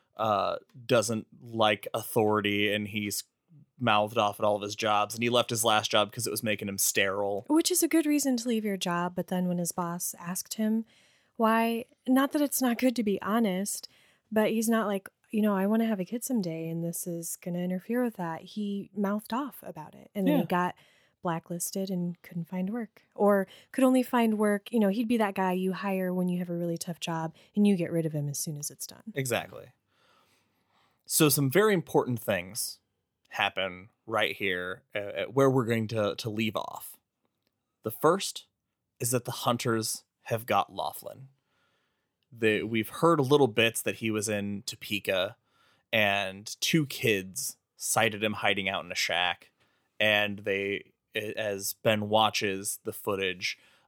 uh, doesn't like authority, and he's mouthed off at all of his jobs. And he left his last job because it was making him sterile, which is a good reason to leave your job. But then, when his boss asked him why, not that it's not good to be honest, but he's not like you know, I want to have a kid someday, and this is gonna interfere with that. He mouthed off about it, and then yeah. he got. Blacklisted and couldn't find work, or could only find work. You know, he'd be that guy you hire when you have a really tough job, and you get rid of him as soon as it's done. Exactly. So, some very important things happen right here, at where we're going to to leave off. The first is that the hunters have got Laughlin. We've heard a little bits that he was in Topeka, and two kids sighted him hiding out in a shack, and they as Ben watches the footage